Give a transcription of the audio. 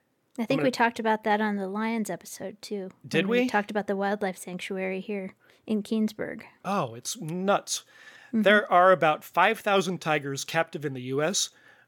I think gonna... we talked about that on the lions episode, too. Did we? We talked about the wildlife sanctuary here in Keensburg. Oh, it's nuts. Mm-hmm. There are about 5,000 tigers captive in the U.S.,